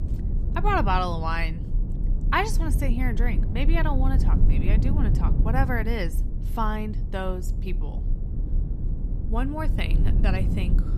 I brought a bottle of wine i just want to sit here and drink maybe i don't want to talk maybe i do want to talk whatever it is find those people. one more thing that i think